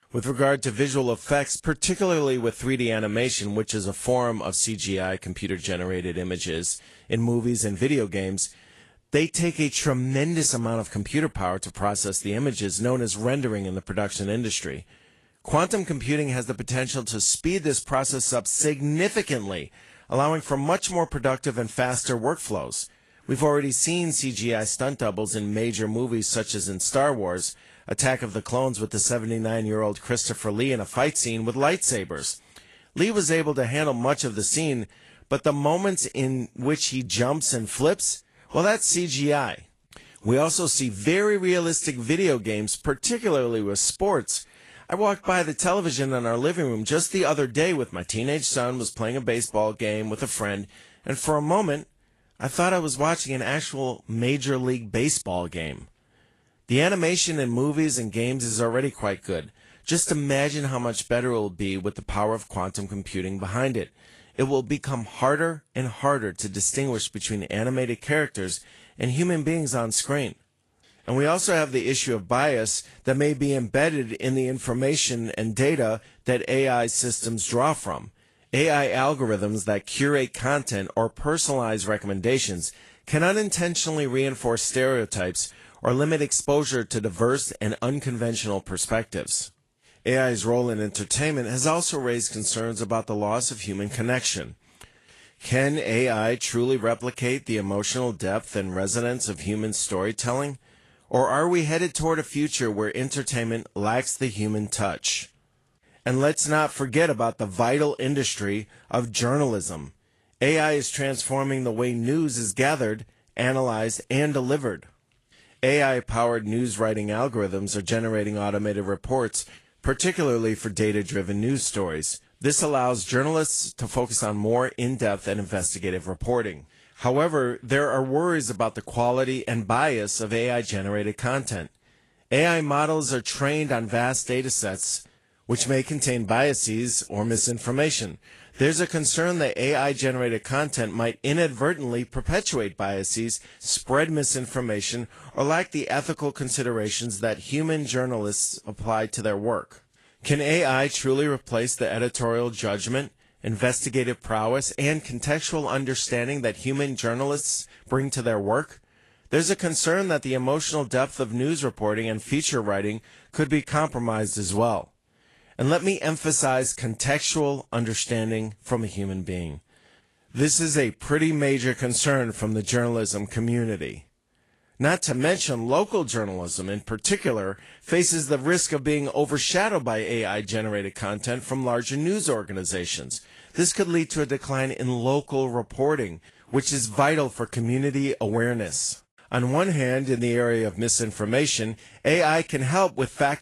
With regard to visual effects, particularly with 3D animation, which is a form of CGI computer generated images in movies and video games, they take a tremendous amount of computer power to process the images, known as rendering in the production industry. Quantum computing has the potential to speed this process up significantly, allowing for much more productive and faster workflows. We've already seen CGI stunt doubles in major movies such as in Star Wars, Attack of the Clones with the 79-year-old Christopher Lee in a fight scene with lightsabers. Lee was able to handle much of the scene, but the moments in which he jumps and flips, well that's CGI. We also see very realistic video games, particularly with sports. I walked by the television in our living room just the other day with my teenage son was playing a baseball game with a friend, and for a moment I thought I was watching an actual Major League Baseball game. The animation in movies and games is already quite good. Just imagine how much better it will be with the power of quantum computing behind it. It will become harder and harder to distinguish between animated characters and human beings on screen. And we also have the issue of bias that may be embedded in the information and data that AI systems draw from. AI algorithms that curate content or personalize recommendations can unintentionally reinforce stereotypes or limit exposure to diverse and unconventional perspectives. AI's role in entertainment has also raised concerns about the loss of human connection. Can AI truly replicate the emotional depth and resonance of human storytelling? Or are we headed toward a future where entertainment lacks the human touch? And let's not forget about the vital industry of journalism. AI is transforming the way news is gathered, analyzed, and delivered. AI-powered news writing algorithms are generating automated reports, particularly for data-driven news stories. This allows journalists to focus on more in-depth and investigative reporting. However, there are worries about the quality and bias of AI-generated content. AI models are trained on vast datasets, which may contain biases or misinformation. There's a concern that AI generated content might inadvertently perpetuate biases, spread misinformation, or lack the ethical considerations that human journalists apply to their work. Can AI truly replace the editorial judgment, investigative prowess, and contextual understanding that human journalists bring to their work? There's a concern that the emotional depth of news reporting and feature writing could be compromised as well. And let me emphasize contextual understanding from a human being. This is a pretty major concern from the journalism community. Not to mention, local journalism in particular faces the risk of being overshadowed by AI generated content from larger news organizations. This could lead to a decline in local reporting, which is vital for community awareness. On one hand, in the area of misinformation, AI can help with